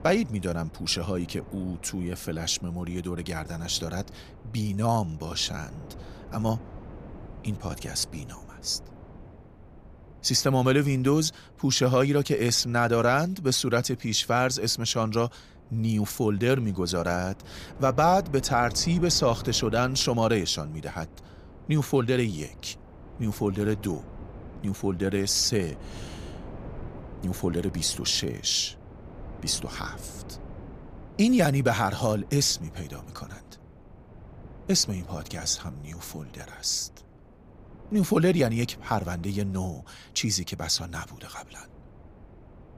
بعید می دانم پوشه هایی که او توی فلش مموری دور گردنش دارد بینام باشند اما این پادکست بی نام است. سیستم عامل ویندوز پوشه هایی را که اسم ندارند به صورت پیشفرز اسمشان را نیو فولدر می گذارد و بعد به ترتیب ساخته شدن شمارهشان می دهد. نیو فولدر یک، نیو فولدر دو، نیو فولدر سه، نیو فولدر بیست و, شش, بیست و هفت. این یعنی به هر حال اسمی پیدا می کنند. اسم این پادکست هم نیو فولدر است. این فولر یعنی یک پرونده نو چیزی که بسا نبوده قبلا